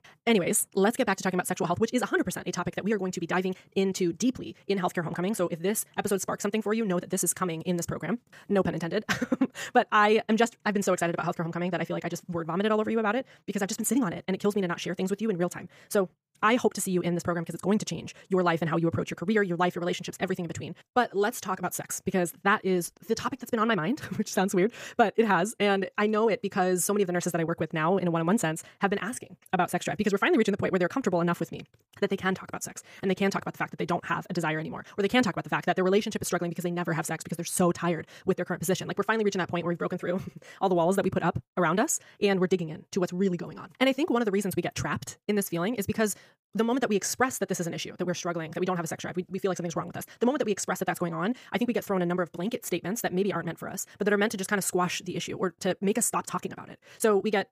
Anyways, let's get back to talking about sexual health, which is 100% a topic that we are going to be diving into. Into deeply in healthcare homecoming. So, if this episode sparks something for you, know that this is coming in this program. No pun intended. but I am just, I've been so excited about healthcare homecoming that I feel like I just word vomited all over you about it because I've just been sitting on it and it kills me to not share things with you in real time. So, I hope to see you in this program because it's going to change your life and how you approach your career, your life, your relationships, everything in between. But let's talk about sex because that is the topic that's been on my mind, which sounds weird, but it has. And I know it because so many of the nurses that I work with now, in a one on one sense, have been asking about sex drive because we're finally reaching the point where they're comfortable enough with me that they can talk about sex and they can talk about the fact that they don't have a desire anymore or they can talk about the fact that their relationship is struggling because they never have sex because they're so tired with their current position like we're finally reaching that point where we've broken through all the walls that we put up around us and we're digging in to what's really going on and i think one of the reasons we get trapped in this feeling is because the moment that we express that this is an issue, that we're struggling, that we don't have a sex drive, we, we feel like something's wrong with us, the moment that we express that that's going on, I think we get thrown a number of blanket statements that maybe aren't meant for us, but that are meant to just kind of squash the issue or to make us stop talking about it. So we get